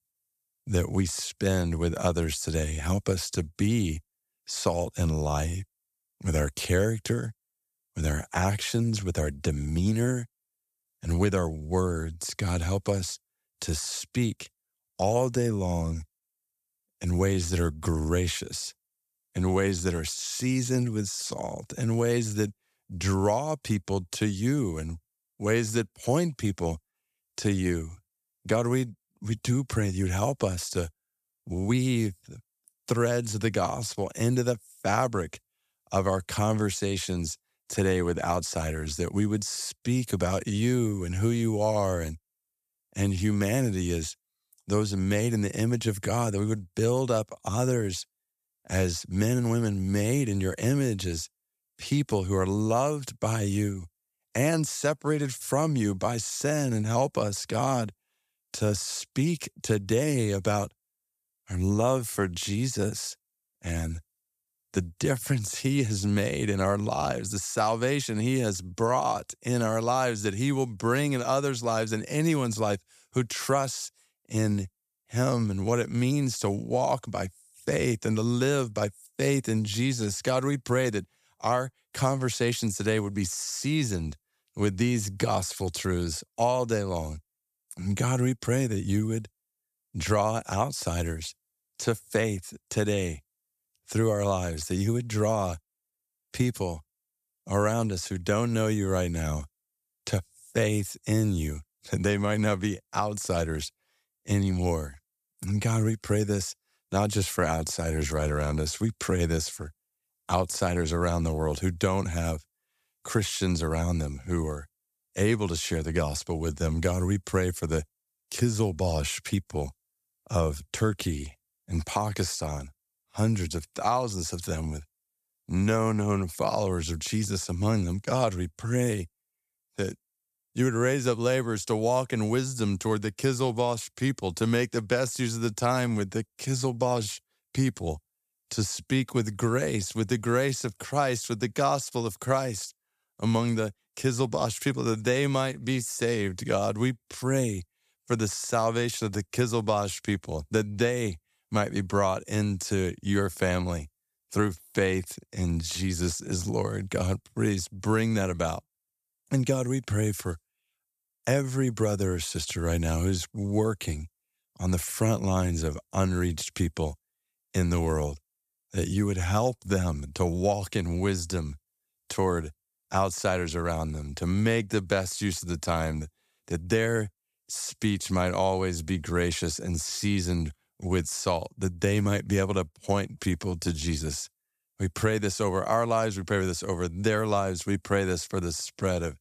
that we spend with others today help us to be salt in life with our character with our actions with our demeanor and with our words god help us to speak all day long in ways that are gracious in ways that are seasoned with salt in ways that draw people to you and ways that point people to you god we we do pray that you'd help us to weave the threads of the gospel into the fabric of our conversations today with outsiders, that we would speak about you and who you are and, and humanity as those made in the image of God, that we would build up others as men and women made in your image, as people who are loved by you and separated from you by sin. And help us, God. To speak today about our love for Jesus and the difference He has made in our lives, the salvation He has brought in our lives that He will bring in others' lives and anyone's life who trusts in Him and what it means to walk by faith and to live by faith in Jesus. God, we pray that our conversations today would be seasoned with these gospel truths all day long. And God, we pray that you would draw outsiders to faith today through our lives, that you would draw people around us who don't know you right now to faith in you, that they might not be outsiders anymore. And God, we pray this not just for outsiders right around us. We pray this for outsiders around the world who don't have Christians around them who are able to share the gospel with them. God, we pray for the Kizilbash people of Turkey and Pakistan, hundreds of thousands of them with no known followers of Jesus among them. God, we pray that you would raise up laborers to walk in wisdom toward the Kizilbash people to make the best use of the time with the Kizilbash people to speak with grace, with the grace of Christ, with the gospel of Christ. Among the Kizilbash people that they might be saved. God, we pray for the salvation of the Kizilbash people that they might be brought into your family through faith in Jesus is Lord. God, please bring that about. And God, we pray for every brother or sister right now who's working on the front lines of unreached people in the world that you would help them to walk in wisdom toward. Outsiders around them to make the best use of the time that their speech might always be gracious and seasoned with salt, that they might be able to point people to Jesus. We pray this over our lives. We pray this over their lives. We pray this for the spread of